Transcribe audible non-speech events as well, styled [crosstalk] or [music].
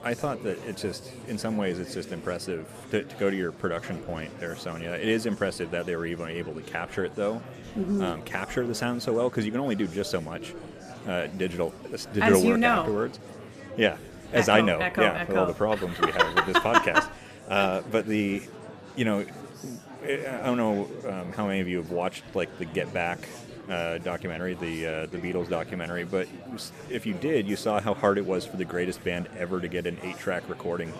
I thought that it's just in some ways it's just impressive to to go to your production point there sonia it is impressive that they were even able to capture it though mm-hmm. um, capture the sound so well because you can only do just so much uh, digital digital as work you know. afterwards yeah as echo, i know echo, yeah echo. with [laughs] all the problems we have with this podcast uh, but the you know i don't know um, how many of you have watched like the get back uh documentary the uh the beatles documentary but was, if you did you saw how hard it was for the greatest band ever to get an eight track recording